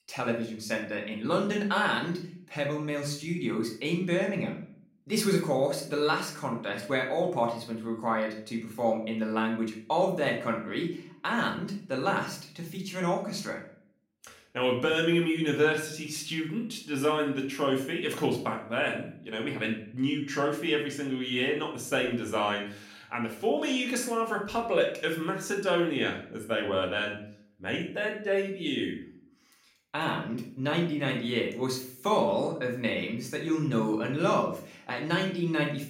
Television Centre in London and Pebble Mill Studios in Birmingham. This was, of course, the last contest where all participants were required to perform in the language of their country and the last to feature an orchestra. Now, a Birmingham University student designed the trophy. Of course, back then, you know, we had a new trophy every single year, not the same design. And the former Yugoslav Republic of Macedonia, as they were then, made their debut. And 1998 was full of names that you'll know and love. Uh,